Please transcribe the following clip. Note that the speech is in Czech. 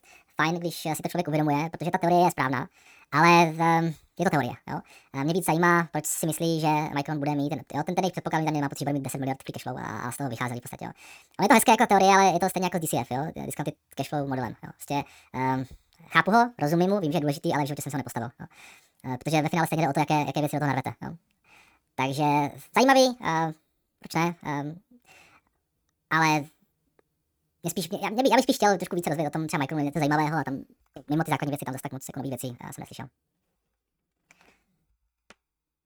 fajn, když si to člověk uvědomuje, protože ta teorie je správná, ale... V, um, je to teorie. Jo. Mě víc zajímá, proč si myslí, že Micron bude mít, ten jo, ten, ten jejich předpoklad tam má pocit, že bude mít 10 miliard free cash flow a, a z toho vycházeli. v podstatě. Jo. Ono je to hezké jako ta teorie, ale je to stejně jako s DCF, jo. discounted cash flow modelem. Jo. Prostě um, chápu ho, rozumím mu, vím, že je důležitý, ale v životě jsem se ho nepostavil, jo. E, protože ve finále stejně jde o to, jaké, jaké věci do toho narvete. Jo. Takže zajímavý, uh, proč ne, um, ale mě spíš, mě, mě by, já bych spíš chtěl trošku více dozvědět o tom třeba Microsoftu, něco zajímavého a tam mimo ty základní věci, tam zase tak moc jako věcí věci jsem neslyšel.